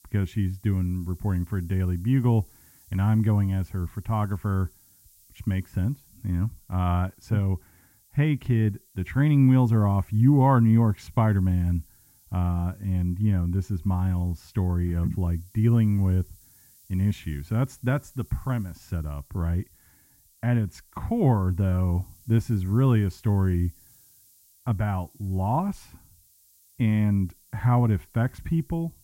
because she's doing reporting for a Daily Bugle, and I'm going as her photographer, which makes sense, you know. Uh, so, hey, kid, the training wheels are off. You are New York Spider-Man, uh, and you know this is Miles' story of like dealing with an issue. So that's that's the premise set up, right? At its core, though, this is really a story. About loss and how it affects people.